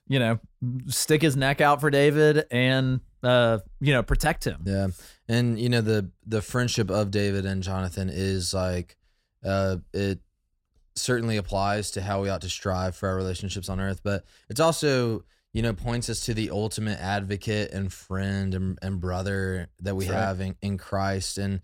you know, stick his neck out for David and uh, you know, protect him. Yeah. And, you know, the the friendship of David and Jonathan is like uh it certainly applies to how we ought to strive for our relationships on earth, but it's also, you know, points us to the ultimate advocate and friend and, and brother that we That's have right. in, in Christ and